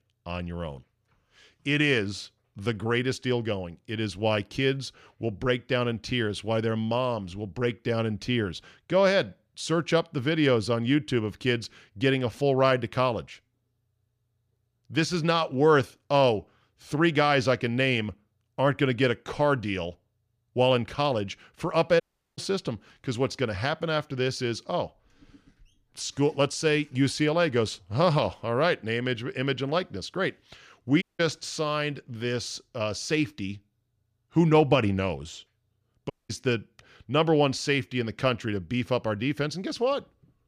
on your own. It is. The greatest deal going. It is why kids will break down in tears, why their moms will break down in tears. Go ahead, search up the videos on YouTube of kids getting a full ride to college. This is not worth, oh, three guys I can name aren't going to get a car deal while in college for upending whole system. Because what's going to happen after this is, oh, school, let's say UCLA goes, oh, all right, name image and likeness. Great. We just signed this uh, safety who nobody knows, but he's the number one safety in the country to beef up our defense. And guess what?